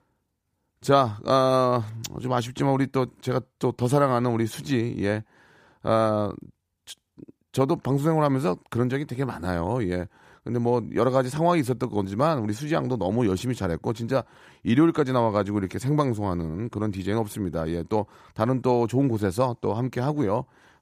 자아좀 어, 아쉽지만 우리 또 제가 또더 사랑하는 우리 수지 예아 어, 저도 방송 생활하면서 그런 적이 되게 많아요 예 근데 뭐 여러 가지 상황이 있었던 건지만 우리 수지 양도 너무 열심히 잘했고 진짜 일요일까지 나와가지고 이렇게 생방송하는 그런 디제는 없습니다. 예또 다른 또 좋은 곳에서 또 함께 하고요.